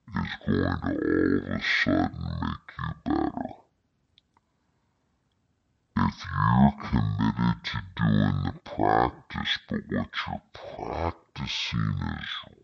is going to all of a sudden make you better if you're committed to doing the practice but what you're practicing is